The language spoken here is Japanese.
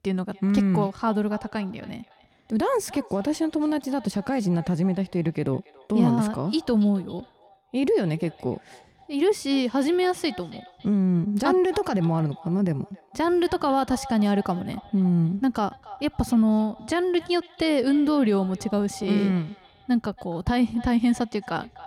ていうのが結構ハードルが高いんだよね、うん、ダンス結構私の友達だと社会人にな始めた人いるけどどうなんですかい,やいいと思うよいるよね結構いいるし始めやすいと思う、うん、ジャンルとかででももあるのかかなあでもジャンルとかは確かにあるかもね、うん。なんかやっぱそのジャンルによって運動量も違うし、うん、なんかこう大変,大変さっていうか